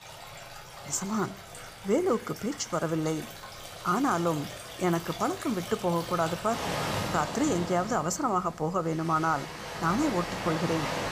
யசமான் வேலுவுக்கு பேச்சு வரவில்லை ஆனாலும் எனக்கு பழக்கம் விட்டு போகக்கூடாது பார் ராத்திரி எங்கேயாவது அவசரமாக போக வேணுமானால் நானே